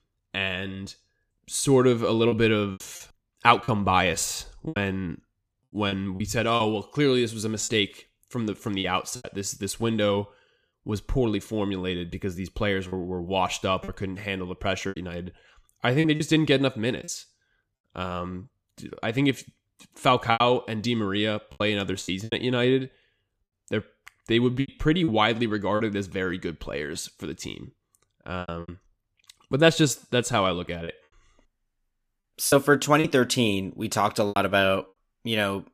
and sort of a little bit of outcome bias when when we said oh well clearly this was a mistake from the from the outset this this window was poorly formulated because these players were, were washed up or couldn't handle the pressure at United I think they just didn't get enough minutes um, I think if Falcao and Di Maria play another season at United they they would be pretty widely regarded as very good players for the team. Um, but that's just that's how I look at it. So for 2013, we talked a lot about you know